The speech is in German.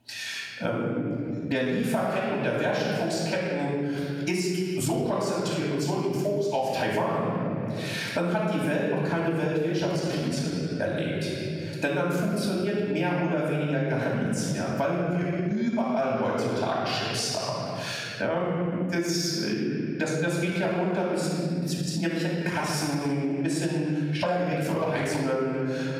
der Lieferketten und der Wertschöpfungsketten ist so konzentriert und so im Fokus auf Taiwan, dann hat die Welt noch keine Weltwirtschaftskrise erlebt. Denn dann funktioniert mehr oder weniger gar nichts mehr, weil wir überall heutzutage Chips haben. Ja, das, das, das geht ja runter bis in, bis, bis in irgendwelche Kassen, ein bis bisschen Steuergeräte für eure Heizungen.